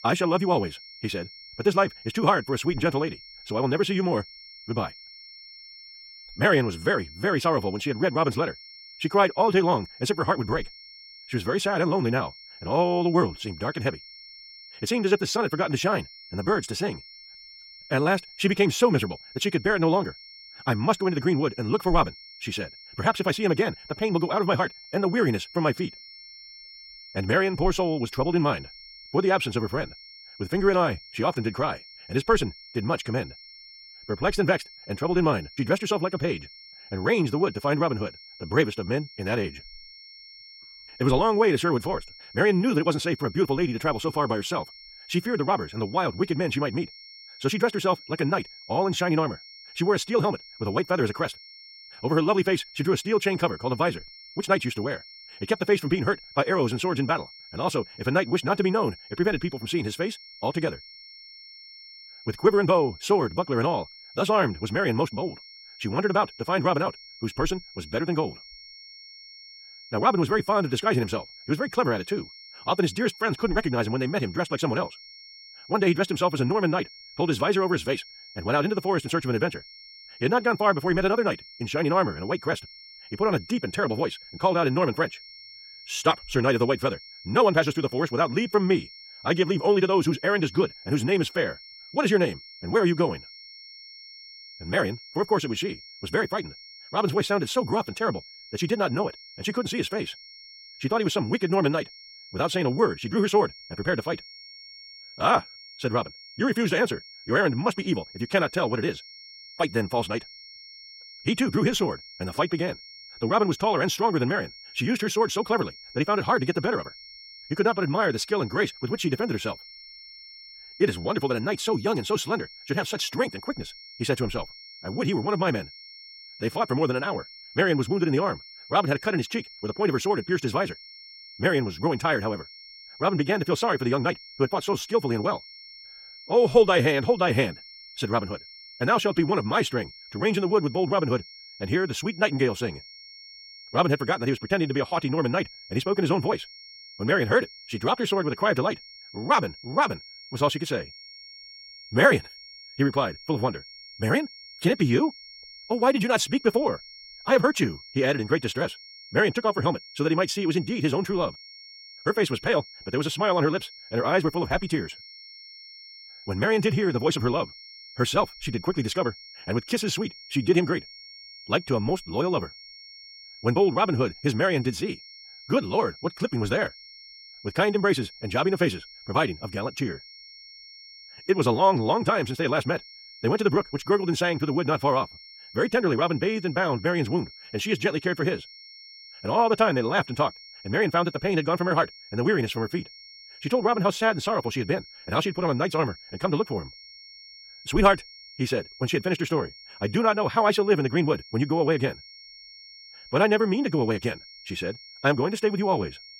I shall love you always, he said. But this life is too hard for a sweet and gentle lady, so I will never see you more. Good bye. Marian was very, very sorrowful when she had read Robin's letter. She cried all day long as if her heart would break. She was very sad and lonely now, and all the world seemed dark and heavy. It seemed as if the sun had forgotten to shine and the birds to sing. At last. She became so miserable that she could bear it no longer. I must go into the green wood and look for Robin, she said. Perhaps if I see him again, the pain will go out of my heart and the weariness from my feet. And Marian, poor soul, was troubled in mind for the absence of her friend. With finger and eye, she often did cry, and his person did much commend. Perplexed and vexed, and troubled in mind, she dressed herself like a page and ranged the wood to find Robin Hood, the bravest of men in that age. It was a long way to Sherwood Forest. Marian knew that it wasn't safe for a beautiful lady to travel so far by herself. She feared the robbers and the wild, wicked men she might meet. So she dressed herself like a knight, all in shining armor. She wore a steel helmet with a white feather as a crest. Over her lovely face she drew a steel chain cover called a visor, which knights used to wear. It kept the face from being hurt by arrows and swords in battle, and also, if a knight wished not to be known, it prevented people from seeing his face altogether. With quiver and bow, sword, buckler, and all, thus armed was Marion most bold. She wandered about to find Robin out, whose person was better than gold. Now, Robin was very fond of disguising himself. He was very clever at it, too. Often his dearest friends couldn't recognize him when they met him dressed like someone else. One day he dressed himself as a Norman knight, pulled his visor over his face, and went out into the forest in search of an adventure. He had not gone far before he met another knight in shining armor and a white crest. He put on a deep and terrible voice and called out in Norman French Stop, Sir Knight of the White Feather. No one passes through the forest without leave from me. I give leave only to those whose errand is good and whose name is fair. What is your name, and where are you going? And Marion, for of course it was she, was very frightened. Robin's voice sounded so gruff and terrible that she did not know it, and she couldn't see his face. She thought he was some wicked Norman knight. Without saying a word she drew her sword and prepared to fight. Ah! said Robin, you refuse to answer. Your errand must be evil if you cannot tell what it is. Fight then, false knight. He too drew his sword, and the fight began. Though Robin was taller and stronger than Marian, she used her sword so cleverly that he found it hard to get the better of her. He could not but admire the skill and grace with which she defended herself. It is wonderful that a knight so young and so slender should have such strength and quickness he said to himself i would he were one of my men they fought for more than an hour marian was wounded in the arm robin had a cut in his cheek where the point of her sword had pierced his visor. marian was growing tired however robin began to feel sorry for the young knight who had fought so skilfully and well oh hold thy hand hold thy hand said robin hood and thou shalt be one of my string. To range in the wood with bold Robin Hood and hear the sweet nightingale sing. Robin had forgotten that he was pretending to be a haughty Norman knight, and he spoke in his own voice. When Marion heard it, she dropped her sword with a cry of delight. Robin, Robin, was all she could say. Marion, he replied, full of wonder. Marion, can it be you? Oh, why did you not speak before? i have hurt you he added in great distress marian took off her helmet so that he might see it was indeed his own true love her face was pale but there was a smile on her lips and her eyes were full of happy tears. when marian did hear the voice of her love herself she did quickly discover and with kisses sweet she did him great like to a most loyal lover when bold robin hood his marian did see good lord what clipping was there with kind embraces and jobbing of faces providing of gallant cheer. it was a long long time since they had last met they went to the brook which gurgled and sang through the wood not far off very tenderly robin bathed and bound marian's wound and she as gently cared for his and all the time they laughed and talked. And Marian found that the pain had gone from her heart and the weariness from her feet. She told Robin how sad and sorrowful she had been, and how she had put on a knight's armor and come to look for him. Sweetheart, he said, when she had finished her story, I do not know how I shall live in the green wood when you go away again. But I never mean to go away again, she said. I am going to stay with you always.